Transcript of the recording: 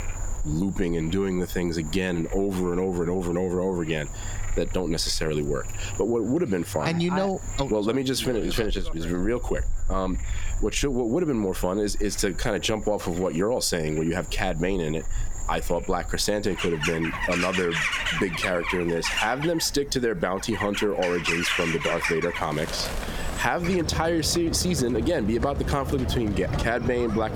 looping and doing the things again and over and over and over and over and over again that don't necessarily work. But what would have been fun, and you know, I, oh, well, sorry, let me just sorry, finish, sorry, finish this, this real quick. Um, what should, what would have been more fun is is to kind of jump off of what you're all saying, where you have Cad Bane in it. I thought Black chrysanthemum could have been another big character in this. Have them stick to their bounty hunter origins from the Darth Vader comics. Have the entire se- season again be about the conflict between G- Cad Bane, Black